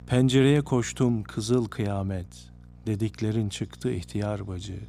Pencereye koştum kızıl kıyamet, dediklerin çıktı ihtiyar bacı.